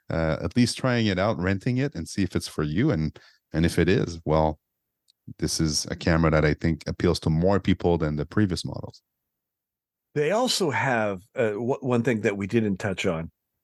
at least trying it out, renting it, and see if it's for you. And And if it is, well, this is a camera that I think appeals to more people than the previous models. They also have uh, w- one thing that we didn't touch on.